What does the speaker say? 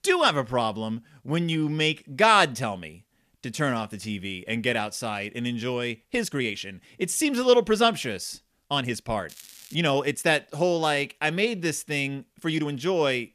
do have a problem when you make God tell me to turn off the TV and get outside and enjoy his creation. It seems a little presumptuous on his part you know it's that whole like i made this thing for you to enjoy